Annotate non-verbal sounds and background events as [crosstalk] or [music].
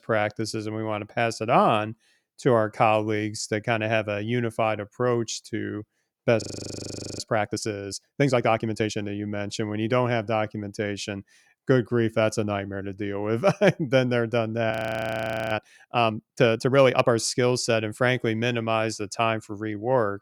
practices and we want to pass it on to our colleagues to kind of have a unified approach to best practices things like documentation that you mentioned when you don't have documentation good grief that's a nightmare to deal with then [laughs] they're done that um, to to really up our skill set and frankly minimize the time for